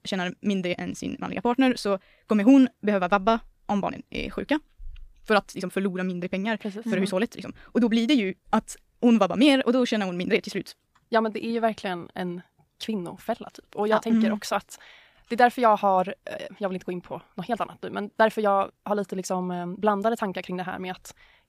tjänar mindre än sin manliga partner, så kommer hon behöva vabba om barnen är sjuka, för att liksom, förlora mindre pengar Precis. för mm. hushållet. Liksom. Och då blir det ju att hon var bara mer och då känner hon mindre till slut. Ja men det är ju verkligen en kvinnofälla typ. Och jag ja, tänker mm. också att det är därför jag har, jag vill inte gå in på något helt annat nu, men därför jag har lite liksom blandade tankar kring det här med att,